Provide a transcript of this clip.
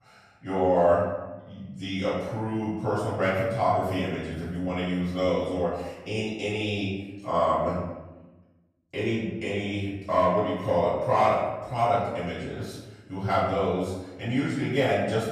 your the approved personal brand photography images if you want to use those or in any um any any um uh, what do you call it product product images you'll have those and usually again just